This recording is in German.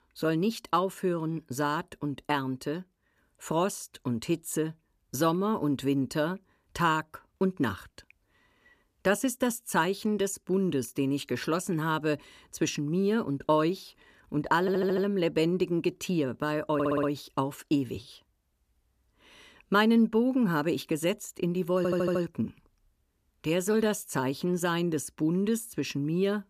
soll nicht aufhören Saat und Ernte, Frost und Hitze, Sommer und Winter, Tag und Nacht. Das ist das Zeichen des Bundes, den ich geschlossen habe zwischen mir und euch und allem lebendigen Getier bei euch auf ewig. Meinen Bogen habe ich gesetzt in die Wolken. Der soll das Zeichen sein des Bundes zwischen mir